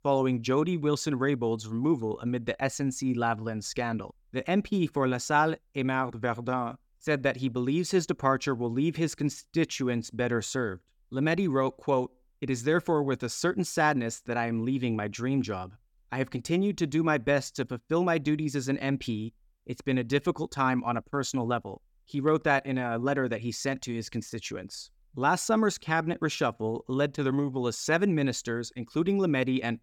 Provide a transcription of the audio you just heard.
following Jody Wilson Raybould's removal amid the SNC Lavalin scandal. The MP for La Salle, Émer Verdun, said that he believes his departure will leave his constituents better served. Lametti wrote, quote, It is therefore with a certain sadness that I am leaving my dream job. I have continued to do my best to fulfill my duties as an MP. It's been a difficult time on a personal level. He wrote that in a letter that he sent to his constituents. Last summer's cabinet reshuffle led to the removal of seven ministers, including Lametti and